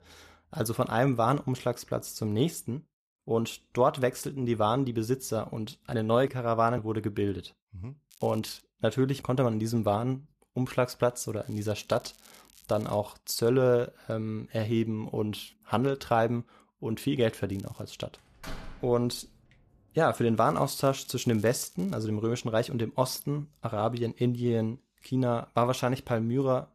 also von einem Warenumschlagsplatz zum nächsten. Und dort wechselten die Waren die Besitzer und eine neue Karawane wurde gebildet. Mhm. Und natürlich konnte man in diesem Warenumschlagsplatz oder in dieser Stadt dann auch Zölle ähm, erheben und Handel treiben und viel Geld verdienen auch als Stadt. Und ja, für den Warenaustausch zwischen dem Westen, also dem Römischen Reich und dem Osten, Arabien, Indien, China, war wahrscheinlich Palmyra